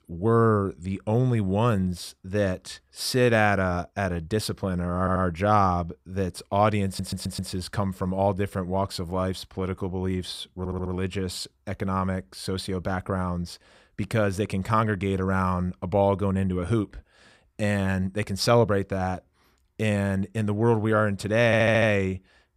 we're the only ones that sit at a at a discipline or our job that's audiences come from all different walks of life, political beliefs, religious, economic, socio backgrounds, because they can congregate around a ball going into a hoop, and they can celebrate that and in the world we are in today